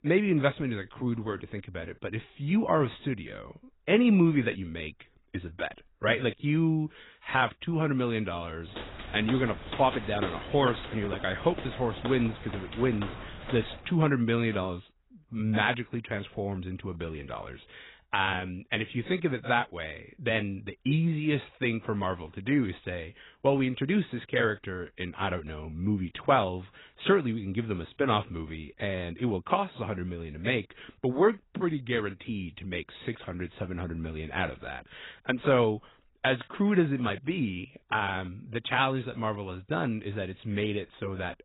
maybe investment is a crude word to think about it, but if you are a studio, any movie that you make. Is a bet, right? Like you have $200 million and you're gonna plop it down on a horse and you're like, I hope this horse wins because if it wins, this $200 million magically transforms into a billion dollars. Um, and if you think of it that way, then the easiest thing for Marvel to do is say, well, we introduced this character in, I don't know, movie 12. Certainly we can give them a spin off movie and it will cost us 100 million to make, but we're pretty guaranteed to make 600, 700 million out of that. And so, as crude as it might be, um, the challenge that Marvel has done is that it's made it so that